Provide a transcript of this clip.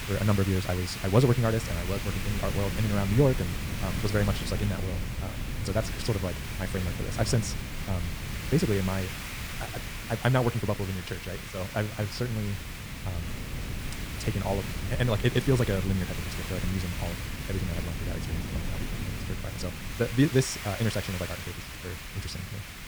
for a number of years I was I was a working artist and I was working in the art world in and around New York and um, was very much just like in that world Um, and so that's sort of like my framework for this. I've since um, basically in my I I'm now working for Buffalo Vineyard Church, right? So I've I've certainly um, taken all of and like it, it feels like a linear type of experience right like i'm using all of everything that i've learned through that experience to like now be working in this church environment so the, the this uh, intersection of like art and faith is super interesting to me